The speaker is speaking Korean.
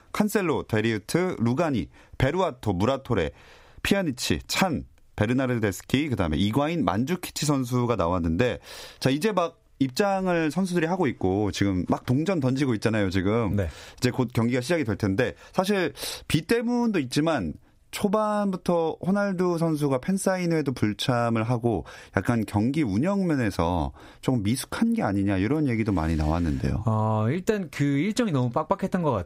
칸셀로, 데리우트, 루가니, 베루아토, 무라토레, 피아니치, 찬, 베르나르데스키 그다음에 이과인 만주키치 선수가 나왔는데, 자 이제 막 입장을 선수들이 하고 있고 지금 막 동전 던지고 있잖아요 지금. 네. 이제 곧 경기가 시작이 될 텐데 사실 비 때문도 있지만 초반부터 호날두 선수가 팬 사인회도 불참을 하고 약간 경기 운영 면에서 조금 미숙한 게 아니냐 이런 얘기도 많이 나왔는데요. 아 어, 일단 그 일정이 너무 빡빡했던 것